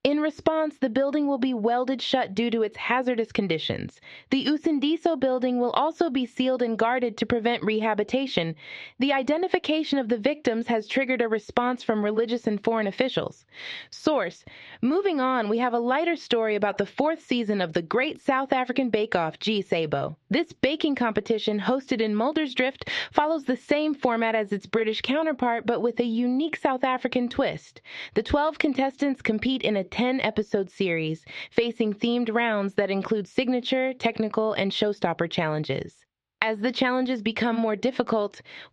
in response the building will be welded shut due to its hazardous conditions the usindiso building will also be sealed and guarded to prevent rehabilitation the identification of the victims has triggered a response from religious and foreign officials source moving on we have a lighter story about the fourth season of the great south african bake off g-sabo this baking competition hosted in mulder's drift follows the same format as its british counterpart but with a unique south african twist the 12 contestants compete in a 10-episode series facing themed rounds that include signature technical and showstopper challenges as the challenges become more difficult